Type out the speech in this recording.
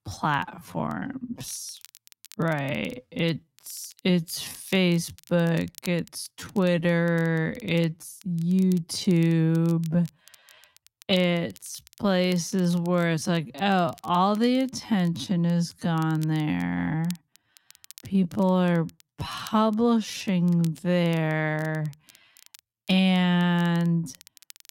platforms, right? It's it's Facebook, it's Twitter, it's YouTube, it's places where it's like, oh, all the attention is gone there people are publishing there and